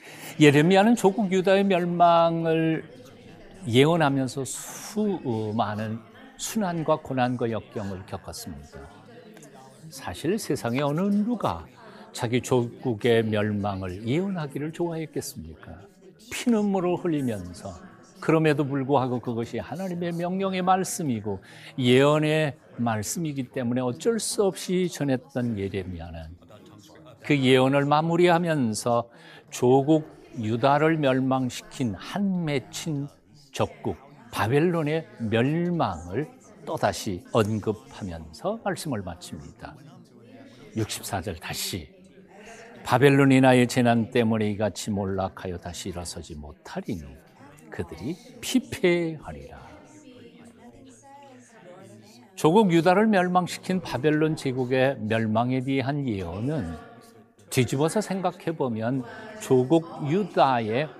예레미야는 조국 유다의 멸망을 예언하면서 수많은 순환과 고난과 역경을 겪었습니다. 사실 세상에 어느 누가 자기 조국의 멸망을 예언하기를 좋아했겠습니까? 피눈물을 흘리면서. 그럼에도 불구하고 그것이 하나님의 명령의 말씀이고 예언의 말씀이기 때문에 어쩔 수 없이 전했던 예레미야는 그 예언을 마무리하면서 조국 유다를 멸망시킨 한 맺힌 적국 바벨론의 멸망을 또다시 언급하면서 말씀을 마칩니다. 64절 다시 "바벨론이나의 재난 때문에 이같이 몰락하여 다시 일어서지 못하리니". 그들이 피폐하리라. 조국 유다를 멸망시킨 바벨론 제국의 멸망에 대한 예언은 뒤집어서 생각해 보면 조국 유다의